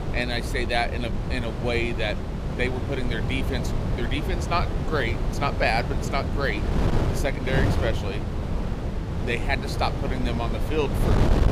and I say that in a in a way that they were putting their defense their defense not great it's not bad but it's not great the secondary especially they had to stop putting them on the field for